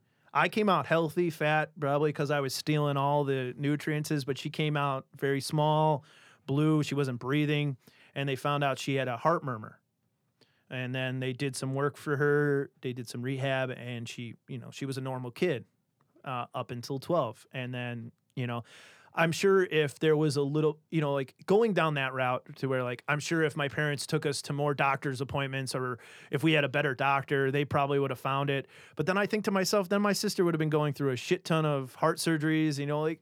i came out healthy fat probably because i was stealing all the nutrients but she came out very small blue she wasn't breathing and they found out she had a heart murmur and then they did some work for her they did some rehab and she you know she was a normal kid uh, up until 12 and then you know I'm sure if there was a little, you know, like going down that route to where, like, I'm sure if my parents took us to more doctor's appointments or if we had a better doctor, they probably would have found it. But then I think to myself, then my sister would have been going through a shit ton of heart surgeries, you know, like,